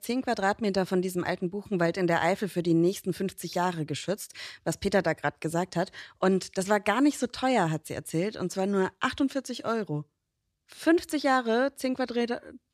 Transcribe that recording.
zehn Quadratmeter von diesem alten Buchenwald in der Eifel für die nächsten 50 Jahre geschützt, was Peter da gerade gesagt hat. Und das war gar nicht so teuer, hat sie erzählt. Und zwar nur 48 Euro. 50 Jahre zehn, Quadräder,